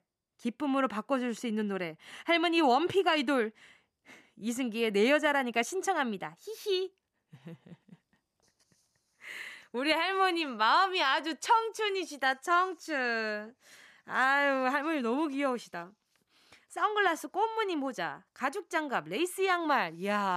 기쁨으로 바꿔줄 수 있는 노래 할머니 원피 가이돌 이승기의 내여자라니까 신청합니다 히히 우리 할머님 마음이 아주 청춘이시다 청춘 아유 할머님 너무 귀여우시다 선글라스 꽃무늬 모자 가죽장갑 레이스 양말 이야